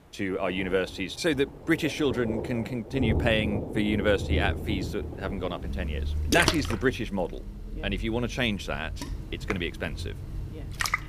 to our universities so that british children can continue paying for university at fees that haven't gone up in 10 years that is the british model yeah. and if you want to change that it's going to be expensive yeah, okay.